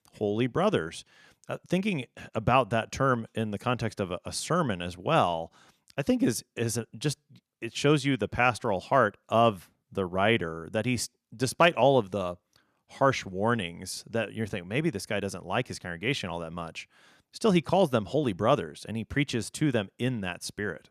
holy brothers. Uh, thinking about that term in the context of a, a sermon as well, I think is is a, just it shows you the pastoral heart of the writer that he's, despite all of the harsh warnings that you're thinking, maybe this guy doesn't like his congregation all that much. Still he calls them holy brothers and he preaches to them in that spirit.